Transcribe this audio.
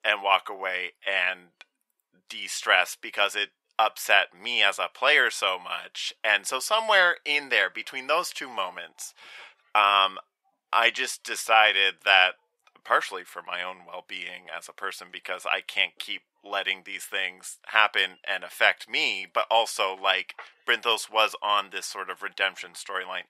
and walk away and de-stress because it upset me as a player so much. And so somewhere in there, between those two moments, um, I just decided that partially for my own well-being as a person because I can't keep letting these things happen and affect me but also like Brinthos was on this sort of redemption storyline